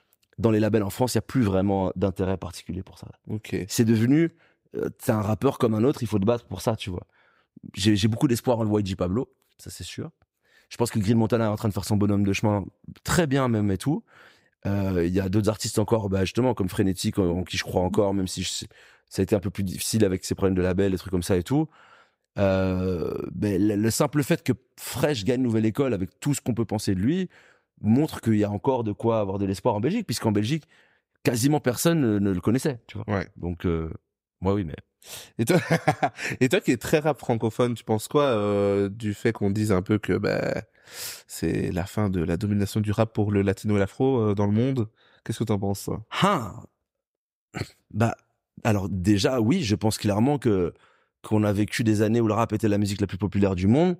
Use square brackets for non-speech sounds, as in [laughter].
Dans les labels en France, il y a plus vraiment d'intérêt particulier pour ça. Okay. C'est devenu euh, t'es un rappeur comme un autre. Il faut te battre pour ça, tu vois. J'ai, j'ai beaucoup d'espoir en le voyage Pablo, ça c'est sûr. Je pense que Green Montana est en train de faire son bonhomme de chemin très bien même et tout. Il euh, y a d'autres artistes encore ben justement comme Frénétique en, en qui je crois encore même si je, ça a été un peu plus difficile avec ses problèmes de label et trucs comme ça et tout. Euh, ben, le, le simple fait que Fresh gagne une nouvelle école avec tout ce qu'on peut penser de lui montre qu'il y a encore de quoi avoir de l'espoir en Belgique puisqu'en Belgique quasiment personne ne, ne le connaissait. Tu vois ouais. Donc euh moi, oui, mais... Et toi, [laughs] et toi qui es très rap francophone, tu penses quoi euh, du fait qu'on dise un peu que bah, c'est la fin de la domination du rap pour le latino et l'afro euh, dans le monde Qu'est-ce que tu en penses hein hein Bah Alors déjà, oui, je pense clairement que, qu'on a vécu des années où le rap était la musique la plus populaire du monde.